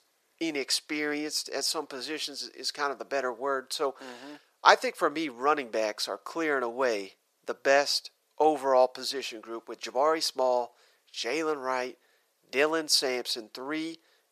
inexperienced at some positions is kind of the better word. So mm-hmm. I think for me running backs are clear in a way the best overall position group with Jabari Small, Jalen Wright, Dylan Sampson, three